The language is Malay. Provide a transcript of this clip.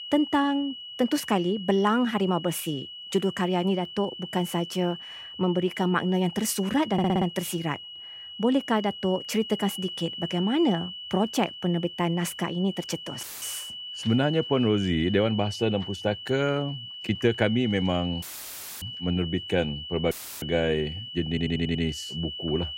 tentang tentu sekali Belang Harimau Bersih. Judul karya ini Datuk bukan saja memberikan makna yang tersurat dan tersirat. Bolehkah Datuk ceritakan sedikit bagaimana projek penerbitan naskah ini tercetus? Sebenarnya Puan Rozi, Dewan Bahasa dan Pustaka, kita kami memang menerbitkan pelbagai jenis buku lah,